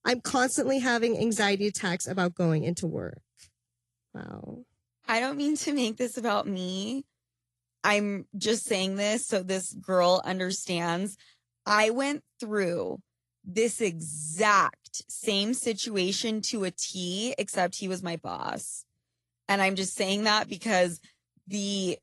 I'm constantly having anxiety attacks about going into work. Wow. I don't mean to make this about me. I'm just saying this so this girl understands. I went through this exact same situation to a T, except he was my boss. And I'm just saying that because the